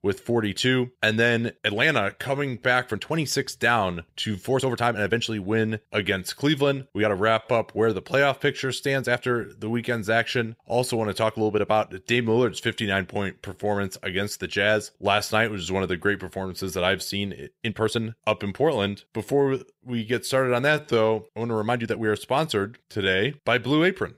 with 42. And then Atlanta coming back from 26 down to force overtime and eventually win against Cleveland. We got to wrap up where the playoff picture stands after the weekend's action. Also, want to talk a little bit about Dave Muller's 59 point performance against the jazz last night which is one of the great performances that i've seen in person up in portland before we get started on that though i want to remind you that we are sponsored today by blue apron